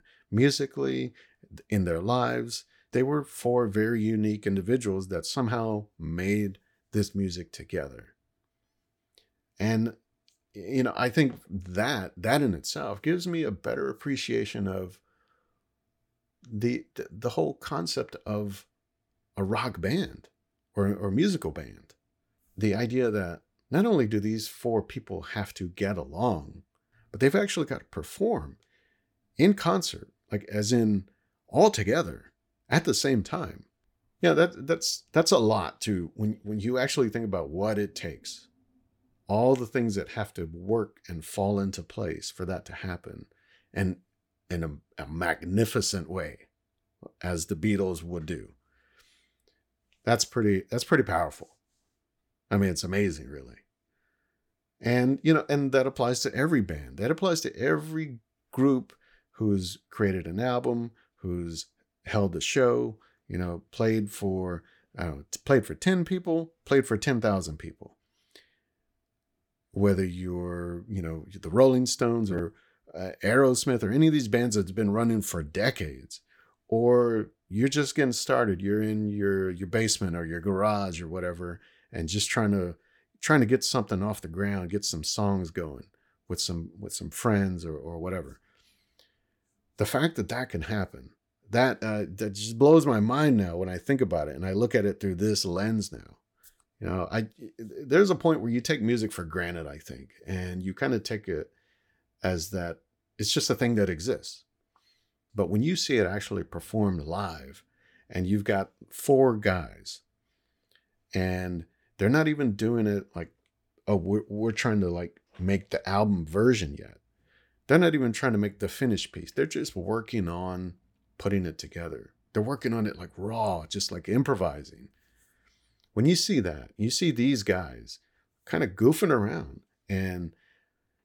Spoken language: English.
Musically, in their lives, they were four very unique individuals that somehow made this music together. And, you know, I think that that in itself gives me a better appreciation of the, the, the whole concept of a rock band or, or a musical band. The idea that not only do these four people have to get along, but they've actually got to perform in concert. Like as in all together at the same time. Yeah, that that's that's a lot too when when you actually think about what it takes, all the things that have to work and fall into place for that to happen and in a, a magnificent way, as the Beatles would do. That's pretty that's pretty powerful. I mean, it's amazing, really. And you know, and that applies to every band, that applies to every group. Who's created an album? Who's held a show? You know, played for uh, played for ten people, played for ten thousand people. Whether you're you know the Rolling Stones or uh, Aerosmith or any of these bands that's been running for decades, or you're just getting started, you're in your your basement or your garage or whatever, and just trying to trying to get something off the ground, get some songs going with some with some friends or, or whatever. The fact that that can happen—that—that uh, that just blows my mind now when I think about it and I look at it through this lens now, you know—I there's a point where you take music for granted, I think, and you kind of take it as that it's just a thing that exists. But when you see it actually performed live, and you've got four guys, and they're not even doing it like, oh, we're, we're trying to like make the album version yet they're not even trying to make the finished piece they're just working on putting it together they're working on it like raw just like improvising when you see that you see these guys kind of goofing around and